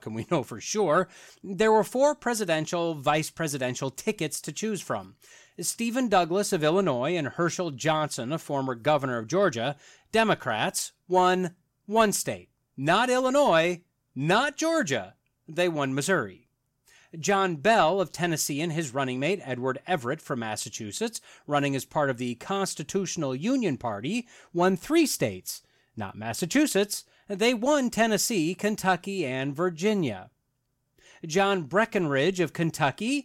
can we know for sure? There were four presidential, vice presidential tickets to choose from. Stephen Douglas of Illinois and Herschel Johnson, a former governor of Georgia, Democrats, won one state. Not Illinois, not Georgia. They won Missouri. John Bell of Tennessee and his running mate Edward Everett from Massachusetts, running as part of the Constitutional Union Party, won three states, not Massachusetts. They won Tennessee, Kentucky, and Virginia. John Breckinridge of Kentucky